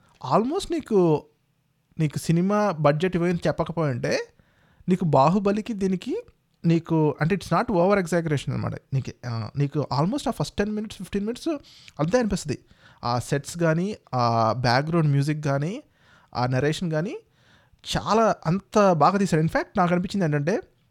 almost నీకు నీకు cinema budget ఏమైనా చెప్పకపోయింటే నీకు బాహుబలికి దీనికి నీకు అంటే ఇట్స్ నాట్ ఓవర్ ఎగ్జాగరేషన్ అనమాట నీకు నీకు ఆల్మోస్ట్ ఆ first ten minutes fifteen minutes అంతే అనిపిస్తుంది ఆ సెట్స్ కానీ ఆ బ్యాక్గ్రౌండ్ మ్యూజిక్ కానీ ఆ నెరేషన్ కానీ చాలా అంత బాగా తీశాడు ఇన్ఫ్యాక్ట్ నాకు అనిపించింది ఏంటంటే